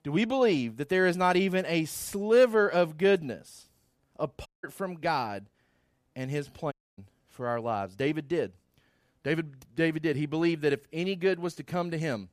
do we believe that there is not even a sliver of goodness apart from God and his plan for our lives david did david david did he believed that if any good was to come to him